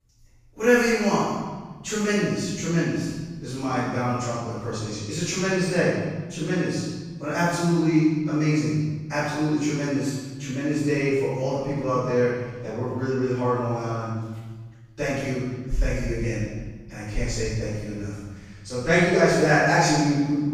Whatever you want. Tremendous, tremendous. This is my Donald Trump impersonation. It's a tremendous day tremendous. An well, absolutely amazing, absolutely tremendous tremendous day for all the people out there that work really really hard on Long Island. Thank you. Thank you again. And I can't say thank you enough. So thank you guys for that. Actually, we,